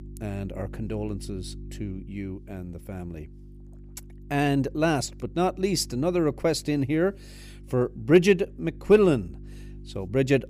And our condolences to you and the family. And last but not least, another request in here for Bridget McQuillan. So, Bridget,